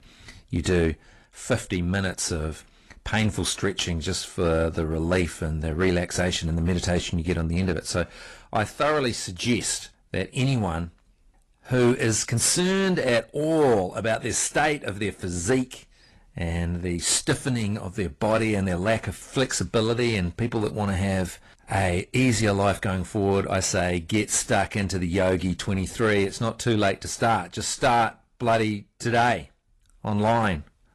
You do 50 minutes of painful stretching just for the relief and the relaxation and the meditation you get on the end of it. So I thoroughly suggest that anyone who is concerned at all about their state of their physique and the stiffening of their body and their lack of flexibility and people that want to have a easier life going forward i say get stuck into the yogi 23 it's not too late to start just start bloody today online